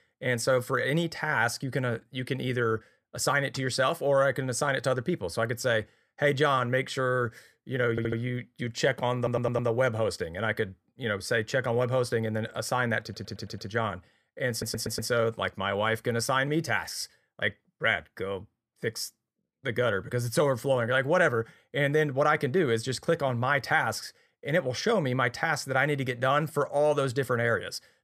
and so for any task, you can uh, you can either assign it to yourself, or I can assign it to other people. So I could say, Hey John, make sure you know you you check on the web hosting, and I could you know say check on web hosting, and then assign that to John. And so like my wife can assign me tasks like Brad, go fix. The gutter because it's overflowing, like whatever. And then what I can do is just click on my tasks and it will show me my tasks that I need to get done for all those different areas.